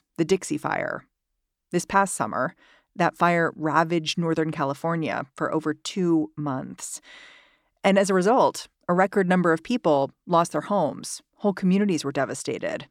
the Dixie Fire. This past summer, that fire ravaged Northern California for over two months. And as a result, a record number of people lost their homes, whole communities were devastated